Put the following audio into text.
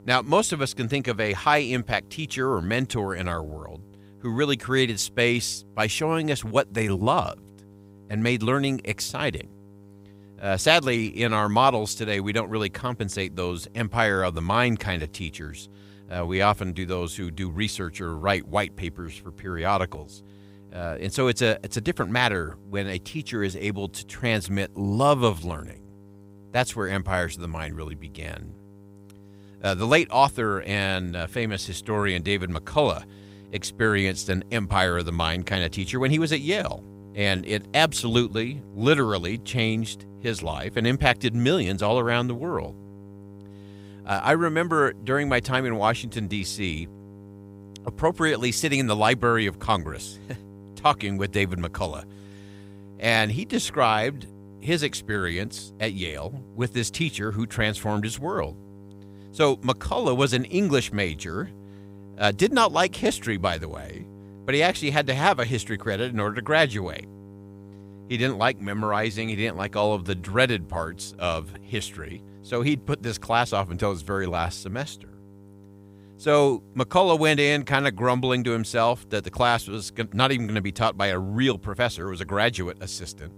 Now, most of us can think of a high impact teacher or mentor in our world who really created space by showing us what they loved and made learning exciting. Uh, sadly, in our models today, we don't really compensate those empire of the mind kind of teachers. Uh, we often do those who do research or write white papers for periodicals. Uh, and so it's a, it's a different matter when a teacher is able to transmit love of learning. That's where empires of the mind really began. Uh, the late author and uh, famous historian David McCullough experienced an empire of the mind kind of teacher when he was at Yale. And it absolutely, literally changed his life and impacted millions all around the world. Uh, I remember during my time in Washington, D.C., appropriately sitting in the Library of Congress talking with David McCullough. And he described his experience at Yale with this teacher who transformed his world. So, McCullough was an English major, uh, did not like history, by the way, but he actually had to have a history credit in order to graduate. He didn't like memorizing, he didn't like all of the dreaded parts of history, so he'd put this class off until his very last semester. So, McCullough went in kind of grumbling to himself that the class was go- not even going to be taught by a real professor, it was a graduate assistant.